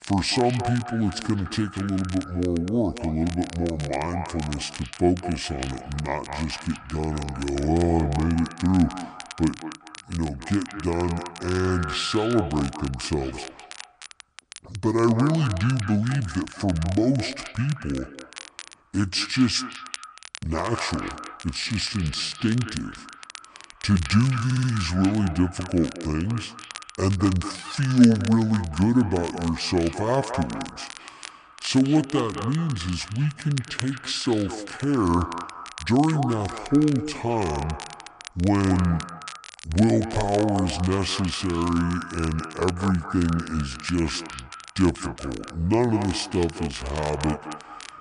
for some people it's going to take a little bit more work a little bit more mindfulness to focus on it and not just get done and go oh i made it through but you know get done and celebrate themselves but i really do believe that for most people it's just natural it's just instinctive to do these really difficult things and then feel really good about yourself afterwards so what that means is we can take self-care during that whole time when Willpower is necessary and everything is just difficult. None of the stuff is habit.